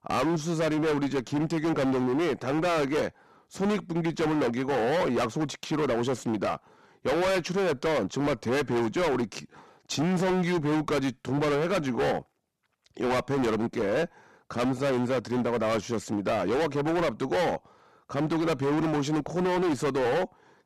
암수살인의 우리 제 김태균 감독님이 당당하게 손익분기점을 넘기고 약속을 지키러 나오셨습니다. 영화에 출연했던 정말 대배우죠, 우리 진성규 배우까지 동반을 해가지고 영화 팬 여러분께. 감사 인사드린다고 나와주셨습니다 영화 개봉을 앞두고 감독이나 배우를 모시는 코너는 있어도